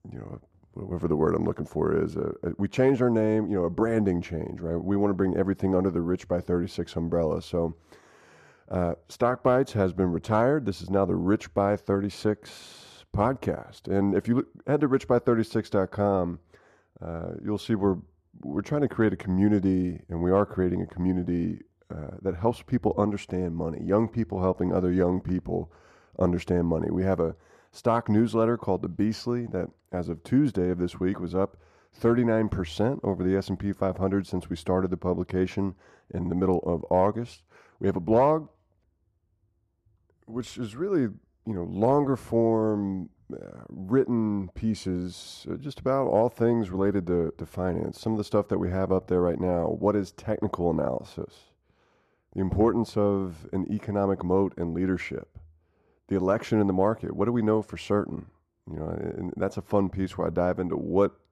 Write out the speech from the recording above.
you know, whatever the word I'm looking for is. Uh, we changed our name, you know, a branding change, right? We want to bring everything under the Rich by 36 umbrella. So, uh, Stock Bites has been retired. This is now the Rich by 36 podcast. And if you look, head to richby36.com, uh, you'll see we're, we're trying to create a community and we are creating a community uh, that helps people understand money, young people helping other young people understand money we have a stock newsletter called the beastly that as of tuesday of this week was up 39% over the s&p 500 since we started the publication in the middle of august we have a blog which is really you know longer form uh, written pieces just about all things related to, to finance some of the stuff that we have up there right now what is technical analysis the importance of an economic moat and leadership the election in the market. What do we know for certain? You know, and that's a fun piece where I dive into what